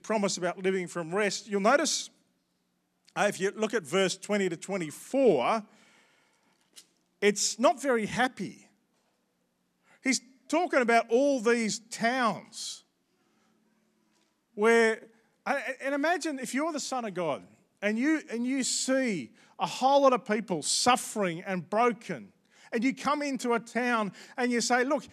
promise about living from rest, you'll notice, if you look at verse 20 to 24, it's not very happy. he's talking about all these towns where, and imagine if you're the son of god, and you, and you see a whole lot of people suffering and broken, and you come into a town and you say, look,